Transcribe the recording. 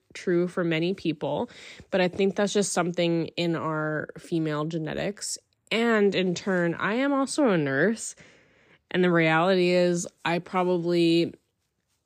true for many people, but I think that's just something in our female genetics. And in turn, I am also a nurse, and the reality is, I probably